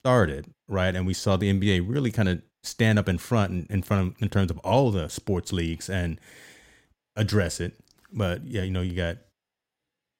right? And we saw the NBA really kind of stand up in front and in front of, in terms of all of the sports leagues and address it. But yeah, you know, you got